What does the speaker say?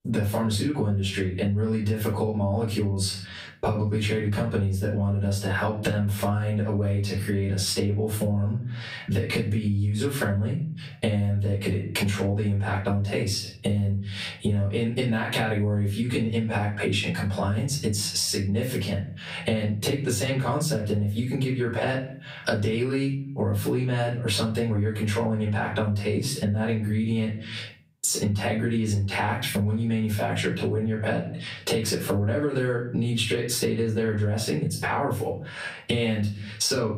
the pharmaceutical industry and really difficult molecules publicly traded companies that wanted us to help them find a way to create a stable form that could be user friendly and that could control the impact on taste and you know in in that category if you can impact patient compliance it's significant and take the same concept and if you can give your pet a daily or a flea med or something where you're controlling impact on taste and that ingredient its integrity is intact from when you manufacture it to when your pet takes it for whatever their need state is they're addressing it's powerful and so